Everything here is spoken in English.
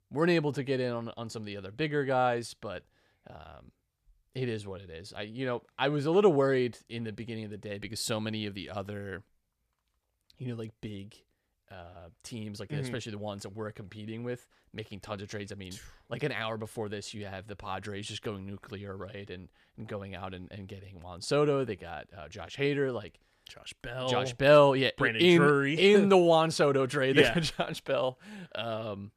weren't able to get in on, on some of the other bigger guys, but um it is what it is. I, you know, I was a little worried in the beginning of the day because so many of the other, you know, like big uh teams, like mm-hmm. this, especially the ones that we're competing with making tons of trades. I mean, like an hour before this, you have the Padres just going nuclear, right. And, and going out and, and getting Juan Soto. They got uh, Josh Hader, like Josh Bell, Josh Bell. Josh Bell. Yeah. Brandon in, Drury. in the Juan Soto trade, they yeah. got Josh Bell. Um,